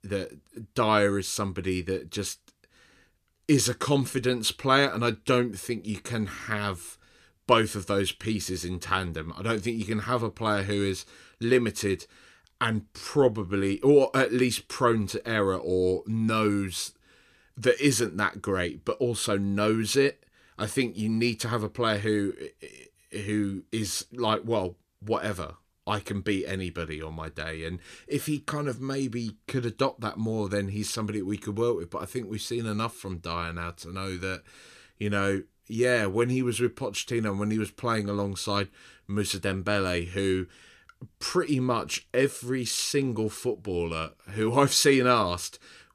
that Dyer is somebody that just is a confidence player, and I don't think you can have both of those pieces in tandem. I don't think you can have a player who is limited and probably, or at least, prone to error, or knows that isn't that great, but also knows it. I think you need to have a player who who is like, well, whatever. I can beat anybody on my day. And if he kind of maybe could adopt that more, then he's somebody that we could work with. But I think we've seen enough from Dyer now to know that, you know, yeah, when he was with Pochettino when he was playing alongside Musa Dembele, who pretty much every single footballer who I've seen asked